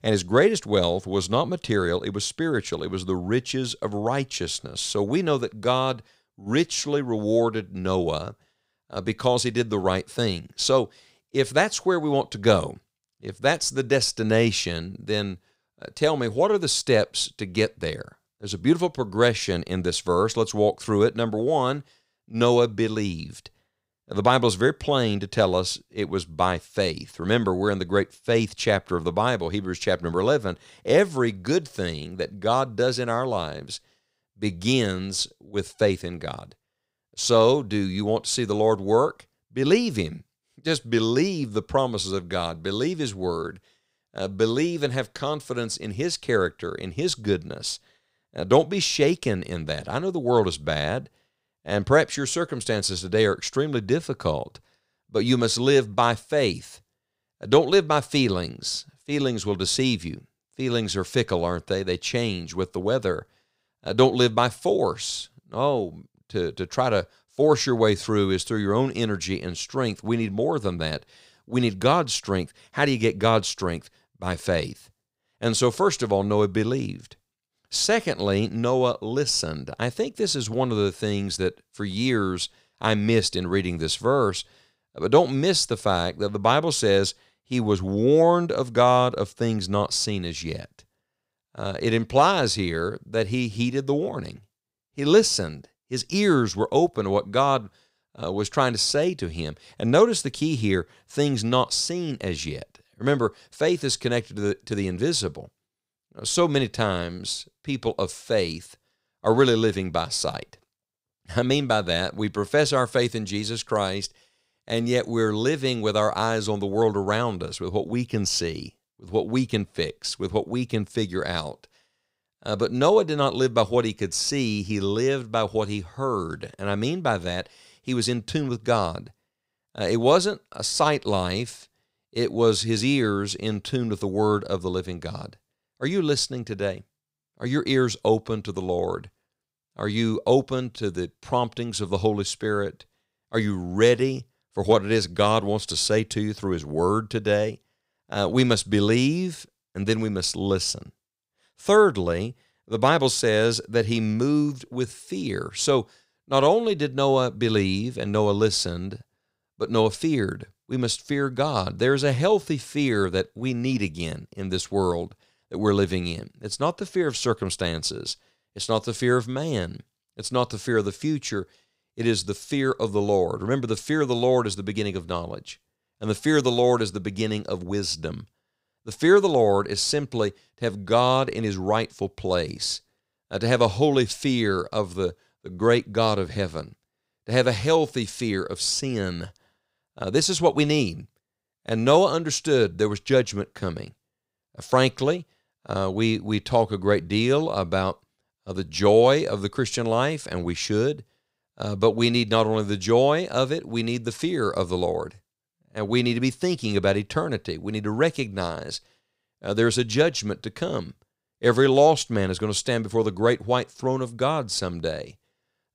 And his greatest wealth was not material, it was spiritual. It was the riches of righteousness. So we know that God richly rewarded Noah. Uh, because he did the right thing. So, if that's where we want to go, if that's the destination, then uh, tell me, what are the steps to get there? There's a beautiful progression in this verse. Let's walk through it. Number one Noah believed. Now, the Bible is very plain to tell us it was by faith. Remember, we're in the great faith chapter of the Bible, Hebrews chapter number 11. Every good thing that God does in our lives begins with faith in God. So, do you want to see the Lord work? Believe him. Just believe the promises of God. Believe his word. Uh, believe and have confidence in his character, in his goodness. Uh, don't be shaken in that. I know the world is bad, and perhaps your circumstances today are extremely difficult, but you must live by faith. Uh, don't live by feelings. Feelings will deceive you. Feelings are fickle, aren't they? They change with the weather. Uh, don't live by force. Oh, to, to try to force your way through is through your own energy and strength. We need more than that. We need God's strength. How do you get God's strength? By faith. And so, first of all, Noah believed. Secondly, Noah listened. I think this is one of the things that for years I missed in reading this verse. But don't miss the fact that the Bible says he was warned of God of things not seen as yet. Uh, it implies here that he heeded the warning, he listened. His ears were open to what God uh, was trying to say to him. And notice the key here things not seen as yet. Remember, faith is connected to the, to the invisible. You know, so many times, people of faith are really living by sight. I mean by that, we profess our faith in Jesus Christ, and yet we're living with our eyes on the world around us, with what we can see, with what we can fix, with what we can figure out. Uh, but Noah did not live by what he could see. He lived by what he heard. And I mean by that, he was in tune with God. Uh, it wasn't a sight life, it was his ears in tune with the Word of the living God. Are you listening today? Are your ears open to the Lord? Are you open to the promptings of the Holy Spirit? Are you ready for what it is God wants to say to you through His Word today? Uh, we must believe, and then we must listen. Thirdly, the Bible says that he moved with fear. So not only did Noah believe and Noah listened, but Noah feared. We must fear God. There is a healthy fear that we need again in this world that we're living in. It's not the fear of circumstances, it's not the fear of man, it's not the fear of the future. It is the fear of the Lord. Remember, the fear of the Lord is the beginning of knowledge, and the fear of the Lord is the beginning of wisdom. The fear of the Lord is simply to have God in His rightful place, uh, to have a holy fear of the, the great God of heaven, to have a healthy fear of sin. Uh, this is what we need. And Noah understood there was judgment coming. Uh, frankly, uh, we, we talk a great deal about uh, the joy of the Christian life, and we should, uh, but we need not only the joy of it, we need the fear of the Lord and we need to be thinking about eternity we need to recognize uh, there is a judgment to come every lost man is going to stand before the great white throne of god someday